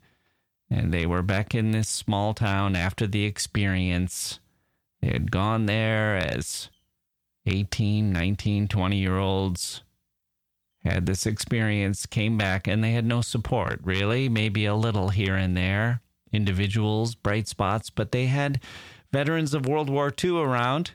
and they were back in this small town after the experience. They had gone there as 18, 19, 20 year olds. Had this experience, came back, and they had no support, really. Maybe a little here and there, individuals, bright spots, but they had veterans of World War II around,